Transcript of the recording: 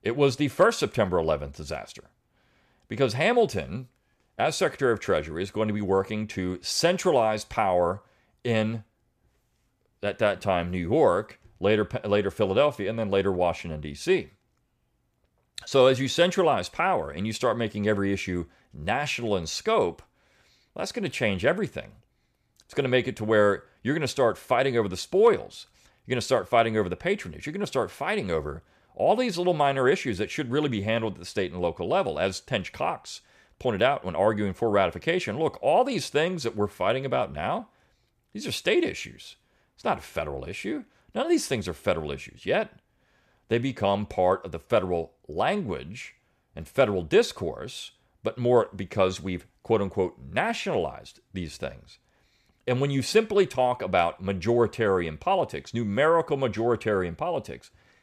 It was the first September 11th disaster because Hamilton, as Secretary of Treasury, is going to be working to centralize power in, at that time, New York, later, later Philadelphia, and then later Washington, D.C. So, as you centralize power and you start making every issue national in scope, well, that's going to change everything. It's going to make it to where you're going to start fighting over the spoils. You're going to start fighting over the patronage. You're going to start fighting over all these little minor issues that should really be handled at the state and local level. As Tench Cox pointed out when arguing for ratification look, all these things that we're fighting about now, these are state issues. It's not a federal issue. None of these things are federal issues yet. They become part of the federal language and federal discourse, but more because we've quote unquote nationalized these things. And when you simply talk about majoritarian politics, numerical majoritarian politics,